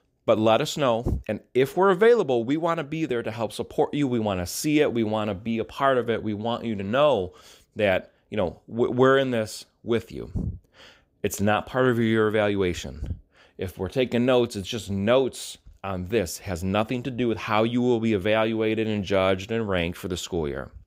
but let us know. And if we're available, we wanna be there to help support you. We wanna see it, we wanna be a part of it. We want you to know that, you know, we're in this with you. It's not part of your evaluation. If we're taking notes, it's just notes. On this it has nothing to do with how you will be evaluated and judged and ranked for the school year.